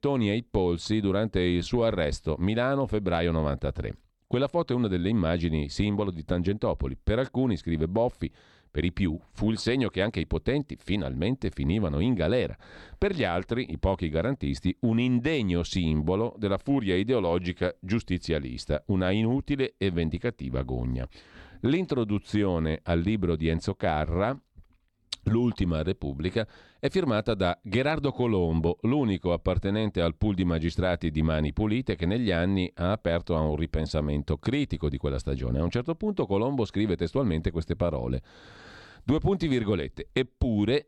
ai polsi durante il suo arresto Milano febbraio 93. Quella foto è una delle immagini simbolo di Tangentopoli. Per alcuni, scrive Boffi. Per i più fu il segno che anche i potenti finalmente finivano in galera, per gli altri, i pochi garantisti, un indegno simbolo della furia ideologica giustizialista, una inutile e vendicativa gogna. L'introduzione al libro di Enzo Carra L'ultima Repubblica è firmata da Gerardo Colombo, l'unico appartenente al pool di magistrati di mani pulite che negli anni ha aperto a un ripensamento critico di quella stagione. A un certo punto Colombo scrive testualmente queste parole. Due punti virgolette. Eppure